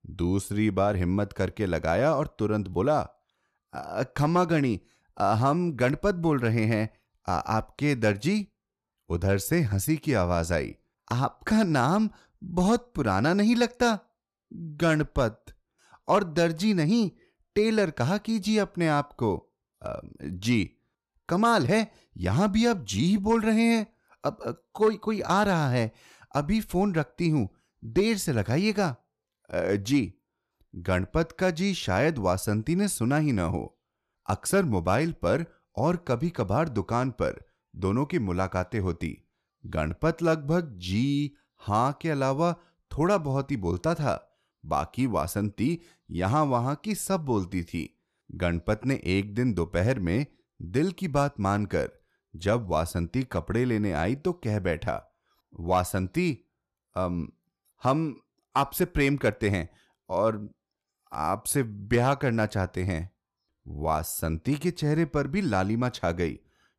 दूसरी बार हिम्मत करके लगाया और तुरंत बोला खम्मागणी हम गणपत बोल रहे हैं आपके दर्जी उधर से हंसी की आवाज आई आपका नाम बहुत पुराना नहीं लगता गणपत और दर्जी नहीं टेलर कहा कीजिए अपने आप को जी कमाल है यहां भी आप जी ही बोल रहे हैं अब कोई कोई आ रहा है अभी फोन रखती हूँ देर से लगाइएगा जी गणपत का जी शायद वासंती ने सुना ही ना हो अक्सर मोबाइल पर और कभी कभार दुकान पर दोनों की मुलाकातें होती गणपत लगभग जी हां के अलावा थोड़ा बहुत ही बोलता था बाकी वासंती यहां वहां की सब बोलती थी गणपत ने एक दिन दोपहर में दिल की बात मानकर जब वासंती कपड़े लेने आई तो कह बैठा वासंती अम, हम आपसे प्रेम करते हैं और आपसे ब्याह करना चाहते हैं वासंती के चेहरे पर भी लालिमा छा गई